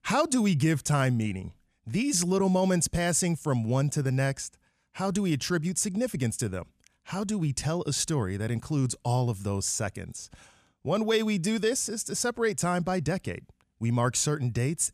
How do we give time meaning? These little moments passing from one to the next, how do we attribute significance to them? How do we tell a story that includes all of those seconds? One way we do this is to separate time by decade. We mark certain dates